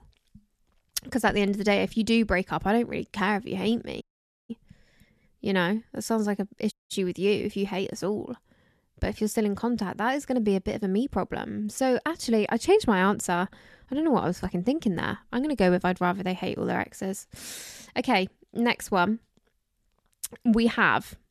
at the end of the day, if you do break up, I don't really care if you hate me. You know, that sounds like an issue with you if you hate us all. But if you're still in contact, that is going to be a bit of a me problem. So actually, I changed my answer. I don't know what I was fucking thinking there. I'm going to go with I'd rather they hate all their exes. Okay, next one. We have.